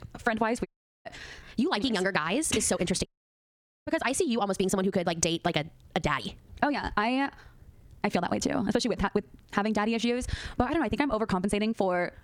friend-wise we but you liking anyways. younger guys is so interesting Because I see you almost being someone who could like date like a, a daddy. Oh yeah. I I feel that way too. Especially with ha- with having daddy issues. But I don't know. I think I'm overcompensating for